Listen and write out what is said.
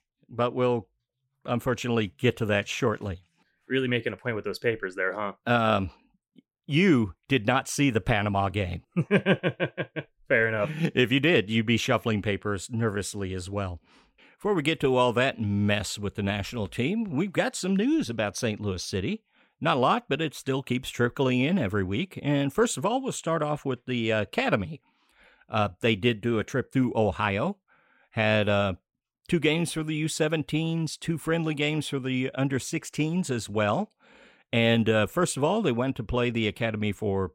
But we'll unfortunately get to that shortly. Really making a point with those papers there, huh? Um, you did not see the Panama game. Fair enough. If you did, you'd be shuffling papers nervously as well. Before we get to all that mess with the national team, we've got some news about St. Louis City. Not a lot, but it still keeps trickling in every week. And first of all, we'll start off with the academy. Uh, they did do a trip through Ohio, had uh, two games for the U 17s, two friendly games for the under 16s as well. And uh, first of all, they went to play the academy for